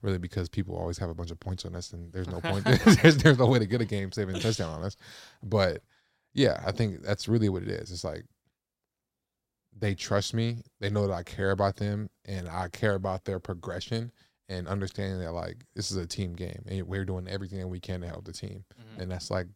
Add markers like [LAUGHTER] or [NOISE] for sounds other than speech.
really because people always have a bunch of points on us and there's no [LAUGHS] point there. there's, there's no way to get a game-saving touchdown on us but yeah i think that's really what it is it's like they trust me they know that i care about them and i care about their progression and understanding that like this is a team game and we're doing everything that we can to help the team mm-hmm. and that's like